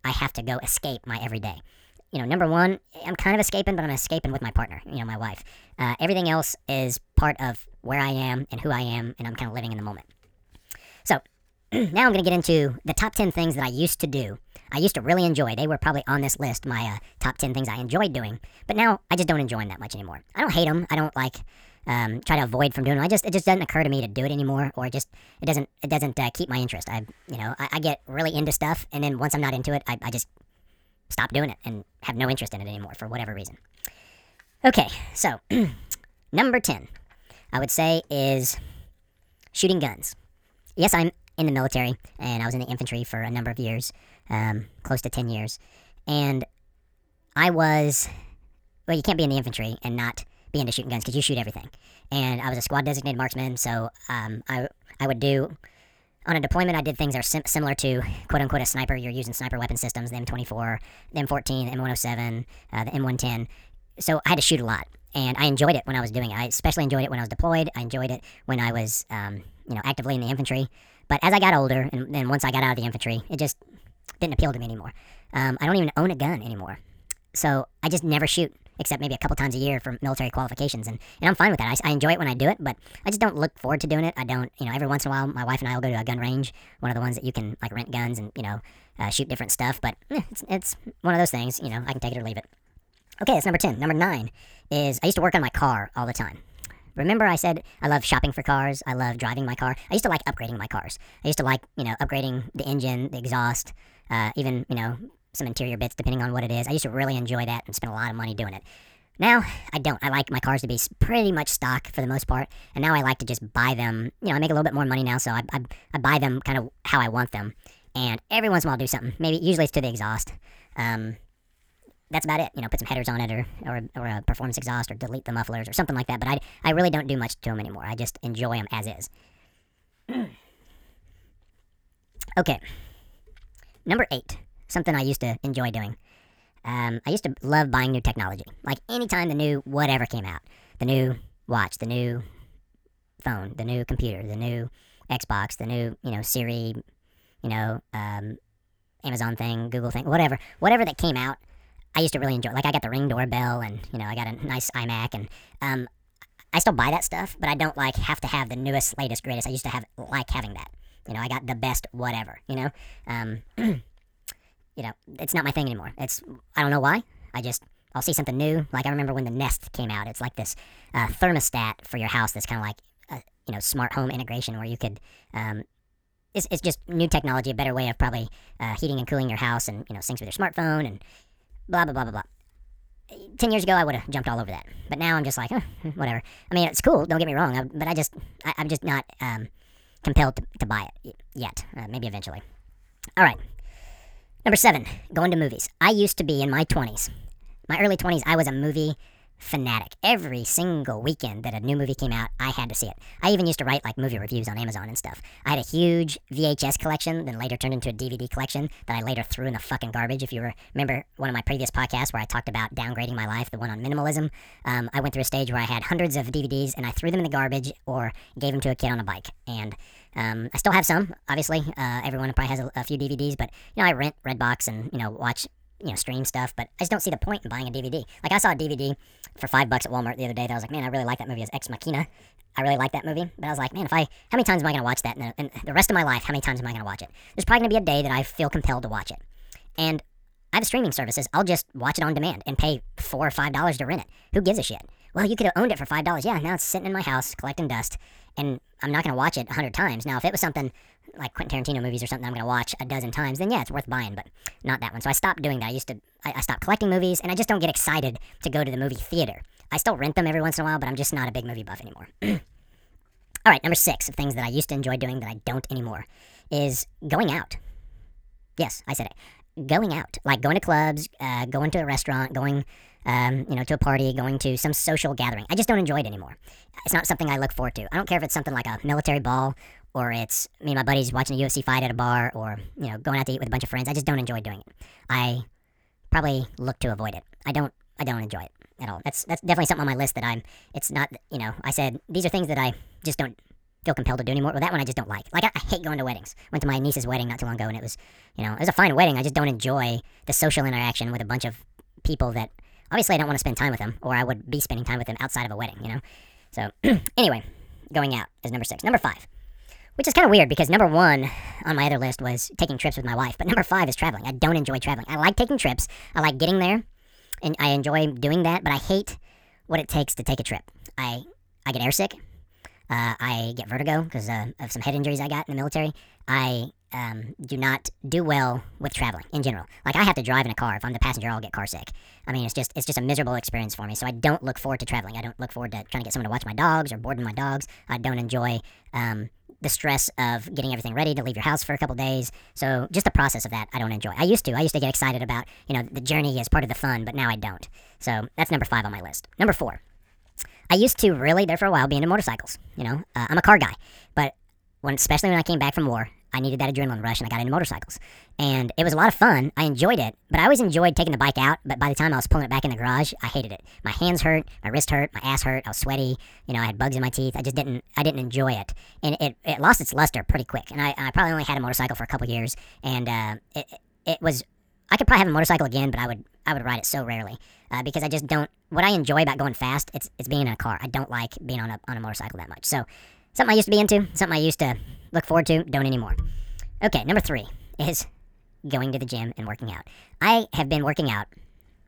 I have to go escape my everyday. You know, number one, I'm kind of escaping, but I'm escaping with my partner, you know, my wife. Uh, everything else is part of where I am and who I am, and I'm kind of living in the moment. So now I'm going to get into the top 10 things that I used to do i used to really enjoy they were probably on this list my uh, top 10 things i enjoyed doing but now i just don't enjoy them that much anymore i don't hate them i don't like um, try to avoid from doing them i just it just doesn't occur to me to do it anymore or just it doesn't it doesn't uh, keep my interest i you know I, I get really into stuff and then once i'm not into it I, I just stop doing it and have no interest in it anymore for whatever reason Okay, so number 10, I would say, is shooting guns. Yes, I'm in the military and I was in the infantry for a number of years, um, close to 10 years. And I was, well, you can't be in the infantry and not be into shooting guns because you shoot everything. And I was a squad designated marksman, so um, I, I would do on a deployment. I did things that are sim- similar to quote unquote a sniper. You're using sniper weapon systems: the M24, the M14, the M107, uh, the M110. So I had to shoot a lot, and I enjoyed it when I was doing it. I especially enjoyed it when I was deployed. I enjoyed it when I was um, you know actively in the infantry. But as I got older, and then once I got out of the infantry, it just didn't appeal to me anymore. Um, I don't even own a gun anymore. So I just never shoot except maybe a couple times a year for military qualifications. And, and I'm fine with that. I, I enjoy it when I do it, but I just don't look forward to doing it. I don't, you know, every once in a while, my wife and I will go to a gun range, one of the ones that you can like rent guns and, you know, uh, shoot different stuff. But, yeah, it's it's one of those things, you know. I can take it or leave it. Okay, that's number ten. Number nine is I used to work on my car all the time. Remember, I said I love shopping for cars. I love driving my car. I used to like upgrading my cars. I used to like you know upgrading the engine, the exhaust, uh, even you know some interior bits depending on what it is. I used to really enjoy that and spend a lot of money doing it. Now, I don't. I like my cars to be pretty much stock for the most part. And now I like to just buy them. You know, I make a little bit more money now, so I, I, I buy them kind of how I want them. And every once in a while, I'll do something. Maybe, usually, it's to the exhaust. Um, that's about it. You know, put some headers on it or, or or a performance exhaust or delete the mufflers or something like that. But I I really don't do much to them anymore. I just enjoy them as is. okay. Number eight something I used to enjoy doing. Um, I used to love buying new technology. Like anytime the new whatever came out, the new. Watch the new phone, the new computer, the new Xbox, the new you know Siri, you know um, Amazon thing, Google thing, whatever, whatever that came out. I used to really enjoy. Like I got the ring doorbell, and you know I got a nice iMac, and um, I still buy that stuff. But I don't like have to have the newest, latest, greatest. I used to have like having that. You know, I got the best whatever. You know, um, you know, it's not my thing anymore. It's I don't know why. I just I'll see something new. Like I remember when the Nest came out. It's like this uh, thermostat for your house. This kind of like a, you know smart home integration where you could. Um, it's it's just new technology. A better way of probably. Uh, heating and cooling your house and you know syncs with your smartphone and blah blah blah blah blah 10 years ago i would have jumped all over that but now i'm just like oh, whatever i mean it's cool don't get me wrong I, but i just I, i'm just not um, compelled to, to buy it yet uh, maybe eventually all right number seven going to movies i used to be in my 20s my early twenties, I was a movie fanatic. Every single weekend that a new movie came out, I had to see it. I even used to write like movie reviews on Amazon and stuff. I had a huge VHS collection, then later turned into a DVD collection that I later threw in the fucking garbage. If you remember one of my previous podcasts where I talked about downgrading my life, the one on minimalism. Um, I went through a stage where I had hundreds of DVDs and I threw them in the garbage or gave them to a kid on a bike. And um, I still have some. Obviously, uh, everyone probably has a, a few DVDs, but you know I rent Redbox and you know watch, you know stream stuff. But I just don't see the point in buying a DVD. Like I saw a DVD for five bucks at Walmart the other day that I was like, man, I really like that movie as Ex Machina. I really like that movie, but I was like, man, if I how many times am I going to watch that? And in the, in the rest of my life, how many times am I going to watch it? There's probably going to be a day that I feel compelled to watch it. And I have a streaming services; I'll just watch it on demand and pay four or five dollars to rent it. Who gives a shit? Well, you could have owned it for five dollars. Yeah, now it's sitting in my house collecting dust, and I'm not going to watch it a hundred times. Now, if it was something like quentin tarantino movies or something that i'm going to watch a dozen times then yeah it's worth buying but not that one so i stopped doing that i used to I, I stopped collecting movies and i just don't get excited to go to the movie theater i still rent them every once in a while but i'm just not a big movie buff anymore all right number six of things that i used to enjoy doing that i don't anymore is going out yes i said it Going out, like going to clubs, uh, going to a restaurant, going, um, you know, to a party, going to some social gathering. I just don't enjoy it anymore. It's not something I look forward to. I don't care if it's something like a military ball, or it's me and my buddies watching a UFC fight at a bar, or you know, going out to eat with a bunch of friends. I just don't enjoy doing it. I probably look to avoid it. I don't. I don't enjoy it at all. That's that's definitely something on my list that I'm it's not you know, I said these are things that I just don't feel compelled to do anymore. Well that one I just don't like. Like I, I hate going to weddings. Went to my niece's wedding not too long ago and it was, you know, it was a fine wedding. I just don't enjoy the social interaction with a bunch of people that obviously I don't want to spend time with them or I would be spending time with them outside of a wedding, you know. So anyway, going out. Is number six, number five, which is kind of weird because number one on my other list was taking trips with my wife. But number five is traveling. I don't enjoy traveling. I like taking trips. I like getting there, and I enjoy doing that. But I hate what it takes to take a trip. I I get airsick. Uh, I get vertigo because uh, of some head injuries I got in the military. I um, do not. Do well with traveling in general. Like I have to drive in a car. If I'm the passenger, I'll get car sick. I mean, it's just it's just a miserable experience for me. So I don't look forward to traveling. I don't look forward to trying to get someone to watch my dogs or boarding my dogs. I don't enjoy um, the stress of getting everything ready to leave your house for a couple of days. So just the process of that, I don't enjoy. I used to. I used to get excited about you know the journey as part of the fun. But now I don't so that's number five on my list. number four. i used to really, there for a while, be into motorcycles. you know, uh, i'm a car guy. but when, especially when i came back from war, i needed that adrenaline rush and i got into motorcycles. and it was a lot of fun. i enjoyed it. but i always enjoyed taking the bike out. but by the time i was pulling it back in the garage, i hated it. my hands hurt. my wrist hurt. my ass hurt. i was sweaty. you know, i had bugs in my teeth. i just didn't. I didn't enjoy it, and it it lost its luster pretty quick. And I I probably only had a motorcycle for a couple of years, and uh, it it was I could probably have a motorcycle again, but I would I would ride it so rarely uh, because I just don't what I enjoy about going fast. It's it's being in a car. I don't like being on a on a motorcycle that much. So something I used to be into, something I used to look forward to, don't anymore. Okay, number three is going to the gym and working out I have been working out